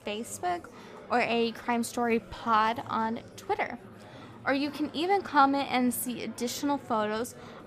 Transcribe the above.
Facebook or a Crime Story pod on Twitter. Or you can even comment and see additional photos